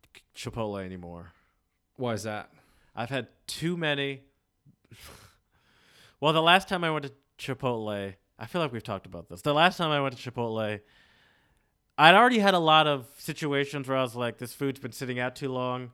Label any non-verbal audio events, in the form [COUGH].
Chipotle anymore. Why is that? I've had too many. [LAUGHS] well, the last time I went to Chipotle, I feel like we've talked about this. The last time I went to Chipotle, I'd already had a lot of situations where I was like, "This food's been sitting out too long."